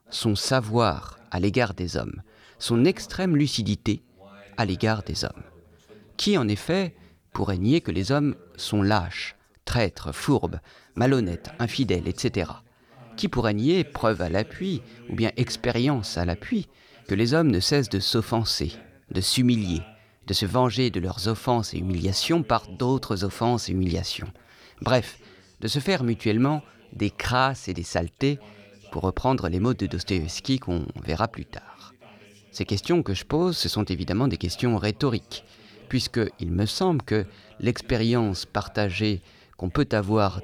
son savoir à l'égard des hommes, son extrême lucidité à l'égard des hommes. Qui, en effet, pourrait nier que les hommes sont lâches, traîtres, fourbes, malhonnêtes, infidèles, etc. Qui pourrait nier preuve à l'appui, ou bien expérience à l'appui, que les hommes ne cessent de s'offenser, de s'humilier, de se venger de leurs offenses et humiliations par d'autres offenses et humiliations. Bref, de se faire mutuellement des crasses et des saletés, pour reprendre les mots de Dostoevsky qu'on verra plus tard. Ces questions que je pose, ce sont évidemment des questions rhétoriques, puisque il me semble que l'expérience partagée qu'on peut avoir